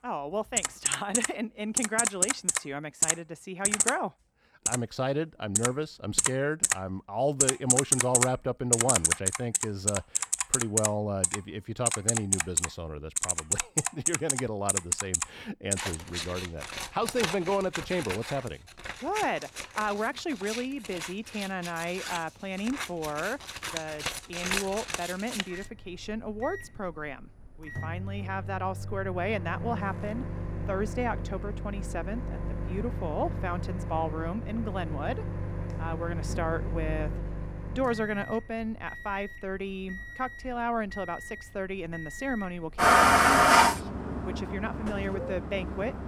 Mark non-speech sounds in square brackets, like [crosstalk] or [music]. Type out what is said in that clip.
Oh well, thanks, Todd, and, and congratulations to you. I'm excited to see how you grow. I'm excited. I'm nervous. I'm scared. I'm all the emotions all wrapped up into one, which I think is. Uh, Pretty well. Uh, if, if you talk with any new business owner, that's probably, [laughs] you're going to get a lot of the same answers regarding that. How's things been going at the chamber? What's happening? Good. Uh, we're actually really busy, Tana and I, uh, planning for the annual Betterment and Beautification Awards program. We finally have that all squared away, and that will happen Thursday, October 27th at the beautiful Fountains Ballroom in Glenwood. Uh, we're going to start with doors are going to open at 5.30 cocktail hour until about 6.30 and then the ceremony will kick off at 7, which if you're not familiar with the banquet,